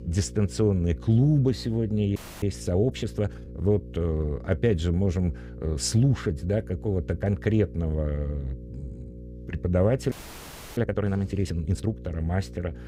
дистанционные клубы сегодня есть сообщества вот опять же можем слушать да какого-то конкретного преподавателя, который нам интересен, инструктора, мастера,